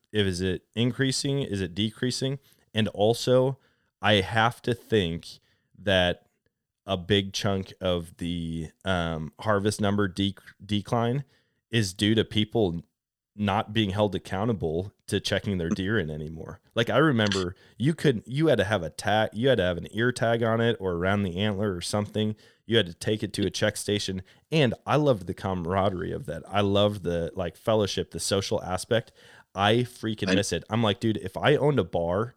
if is it increasing, is it decreasing, and also I have to think that a big chunk of the um, harvest number dec- decline is due to people not being held accountable to checking their deer in anymore like i remember you couldn't you had to have a tag you had to have an ear tag on it or around the antler or something you had to take it to a check station and i loved the camaraderie of that i love the like fellowship the social aspect i freaking I, miss it i'm like dude if i owned a bar